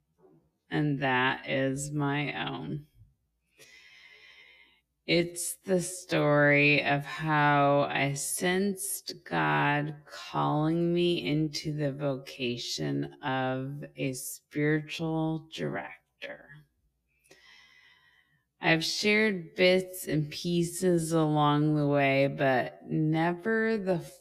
and that is my own. It's the story of how I sensed God calling me into the vocation of a spiritual director i've shared bits and pieces along the way but never the